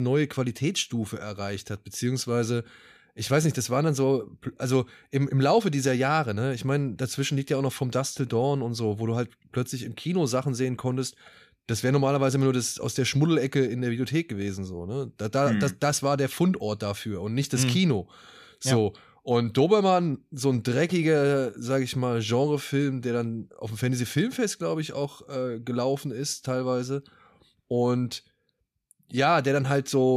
neue Qualitätsstufe erreicht hat, beziehungsweise ich weiß nicht, das waren dann so, also im, im Laufe dieser Jahre. Ne? Ich meine, dazwischen liegt ja auch noch vom Dust to Dawn und so, wo du halt plötzlich im Kino Sachen sehen konntest. Das wäre normalerweise nur das aus der Schmuddelecke in der Bibliothek gewesen so. Ne? Da, da, hm. das, das war der Fundort dafür und nicht das hm. Kino. So ja. und Dobermann so ein dreckiger, sage ich mal Genrefilm, der dann auf dem Fantasy Filmfest glaube ich auch äh, gelaufen ist teilweise. Und, ja, der dann halt so,